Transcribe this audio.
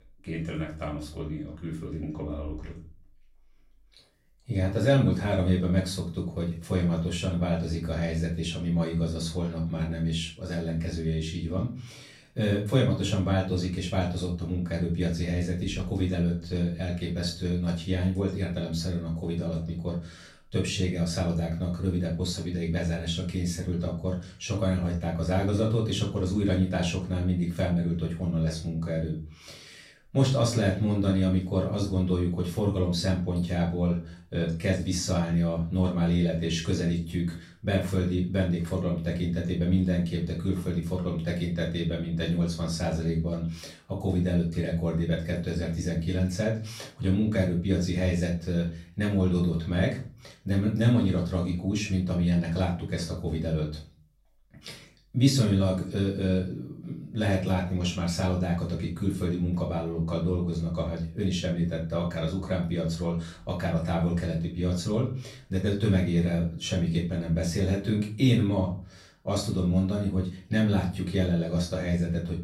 kénytelenek támaszkodni a külföldi munkavállalókra. Igen, hát az elmúlt három évben megszoktuk, hogy folyamatosan változik a helyzet, és ami ma igaz, az holnap már nem, és az ellenkezője is így van. Folyamatosan változik és változott a munkaerőpiaci helyzet is. A COVID előtt elképesztő nagy hiány volt, értelemszerűen a COVID alatt, mikor többsége a szállodáknak rövidebb, hosszabb ideig bezárásra kényszerült, akkor sokan elhagyták az ágazatot, és akkor az újranyitásoknál mindig felmerült, hogy honnan lesz munkaerő. Most azt lehet mondani, amikor azt gondoljuk, hogy forgalom szempontjából kezd visszaállni a normál élet, és közelítjük belföldi vendégforgalom tekintetében mindenképp, de külföldi forgalom tekintetében mintegy 80 ban a COVID előtti rekordévet 2019-et, hogy a munkaerőpiaci helyzet nem oldódott meg, de nem annyira tragikus, mint amilyennek láttuk ezt a COVID előtt. Viszonylag ö, ö, lehet látni most már szállodákat, akik külföldi munkavállalókkal dolgoznak, ahogy ön is említette, akár az ukrán piacról, akár a távol-keleti piacról, de tömegére semmiképpen nem beszélhetünk. Én ma azt tudom mondani, hogy nem látjuk jelenleg azt a helyzetet, hogy